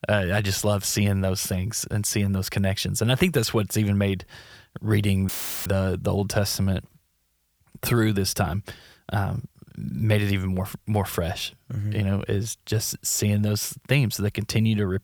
I, I just love seeing those things and seeing those connections. And I think that's what's even made reading the, the Old Testament through this time um, made it even more more fresh. Mm-hmm. You know, is just seeing those themes that continue to re-